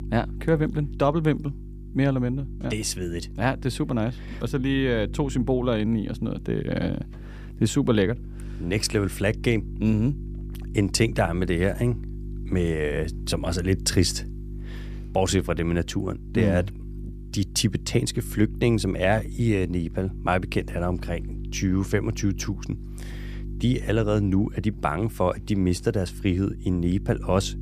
Ja, kører vimplen. Dobbelt vimple. mere eller mindre. Ja. Det er svedigt. Ja, det er super nice. Og så lige uh, to symboler inde i og sådan noget. Det, uh, mm. det er super lækkert. Next level flag game. Mm-hmm. En ting, der er med det her, ikke? Med, som også er lidt trist, bortset fra det med naturen, det er, det er at de tibetanske flygtninge, som er i uh, Nepal, meget bekendt er der omkring 25.000. De er allerede nu er de bange for at de mister deres frihed i Nepal også